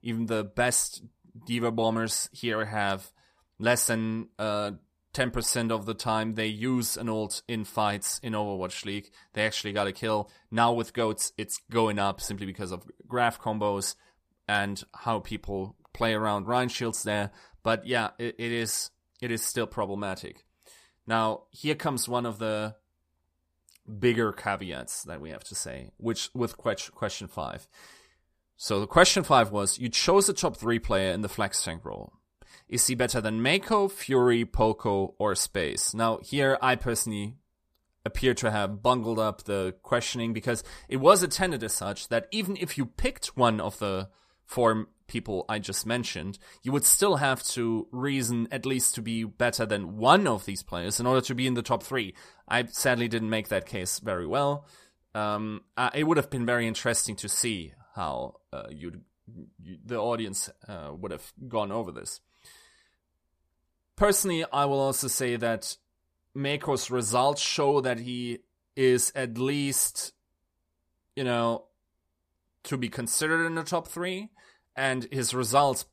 even the best diva bombers here have less than uh, Ten percent of the time, they use an ult in fights in Overwatch League. They actually got a kill. Now with goats, it's going up simply because of graph combos and how people play around Rein shields there. But yeah, it, it is it is still problematic. Now here comes one of the bigger caveats that we have to say, which with question five. So the question five was: You chose the top three player in the flex tank role. Is he better than Mako, Fury, Poco, or Space? Now, here I personally appear to have bungled up the questioning because it was attended as such that even if you picked one of the four people I just mentioned, you would still have to reason at least to be better than one of these players in order to be in the top three. I sadly didn't make that case very well. Um, it would have been very interesting to see how uh, you'd you, the audience uh, would have gone over this personally I will also say that Mako's results show that he is at least you know to be considered in the top three and his results